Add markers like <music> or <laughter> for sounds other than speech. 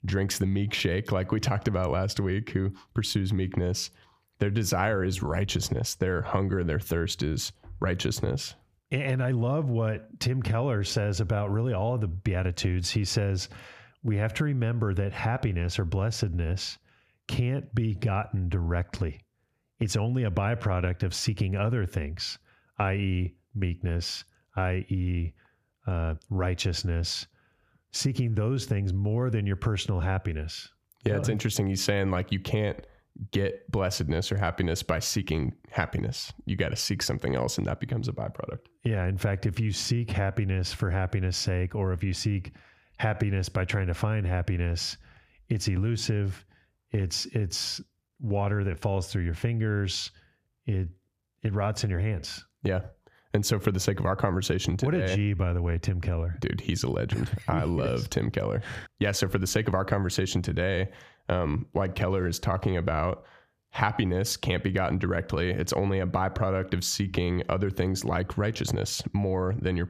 drinks the meek shake, like we talked about last week, who pursues meekness. Their desire is righteousness. Their hunger, their thirst is righteousness. And I love what Tim Keller says about really all of the Beatitudes. He says, we have to remember that happiness or blessedness can't be gotten directly. It's only a byproduct of seeking other things, i.e. meekness, i.e. Uh, righteousness, seeking those things more than your personal happiness. Yeah, it's interesting. He's saying like you can't, Get blessedness or happiness by seeking happiness. You got to seek something else, and that becomes a byproduct. Yeah. In fact, if you seek happiness for happiness' sake, or if you seek happiness by trying to find happiness, it's elusive. It's it's water that falls through your fingers. It it rots in your hands. Yeah. And so, for the sake of our conversation today, what a G, by the way, Tim Keller. Dude, he's a legend. <laughs> he I love is. Tim Keller. Yeah. So, for the sake of our conversation today like um, Keller is talking about, happiness can't be gotten directly. It's only a byproduct of seeking other things like righteousness more than your